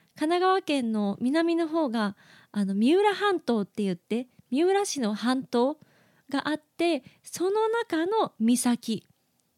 神奈川県の南の方があの三浦半島って言って、三浦市の半島があって、その中の三崎。